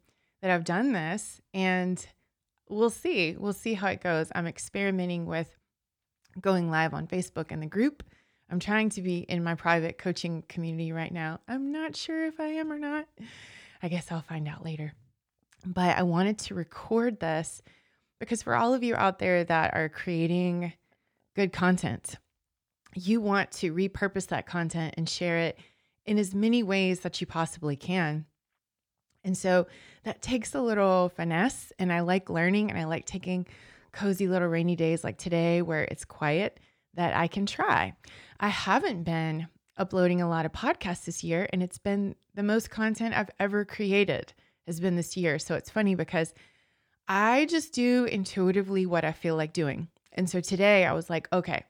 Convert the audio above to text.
that I've done this, and we'll see. We'll see how it goes. I'm experimenting with. Going live on Facebook in the group. I'm trying to be in my private coaching community right now. I'm not sure if I am or not. I guess I'll find out later. But I wanted to record this because for all of you out there that are creating good content, you want to repurpose that content and share it in as many ways that you possibly can. And so that takes a little finesse. And I like learning and I like taking cozy little rainy days like today where it's quiet that I can try. I haven't been uploading a lot of podcasts this year and it's been the most content I've ever created has been this year. So it's funny because I just do intuitively what I feel like doing. And so today I was like, okay,